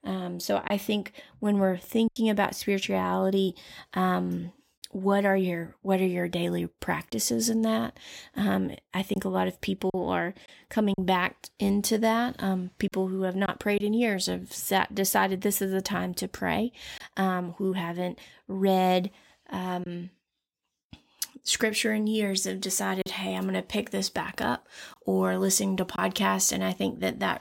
Um, so I think when we're thinking about spirituality, um, what are your, what are your daily practices in that? Um, I think a lot of people are coming back into that. Um, people who have not prayed in years have sat, decided this is the time to pray, um, who haven't read, um, Scripture in years have decided. Hey, I'm going to pick this back up, or listening to podcasts, and I think that that